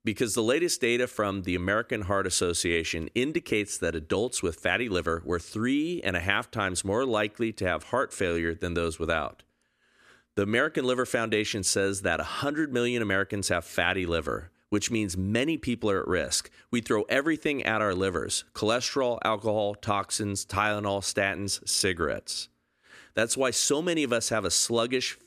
Because the latest data from the American Heart Association indicates that adults with fatty liver were three and a half times more likely to have heart failure than those without. The American Liver Foundation says that 100 million Americans have fatty liver, which means many people are at risk. We throw everything at our livers cholesterol, alcohol, toxins, Tylenol, statins, cigarettes. That's why so many of us have a sluggish,